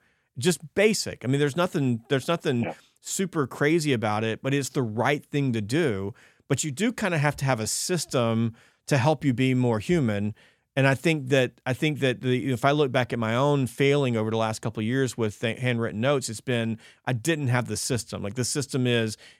Just basic. I mean there's nothing there's nothing super crazy about it, but it's the right thing to do, but you do kind of have to have a system to help you be more human. And I think that I think that the, if I look back at my own failing over the last couple of years with th- handwritten notes, it's been I didn't have the system. like the system is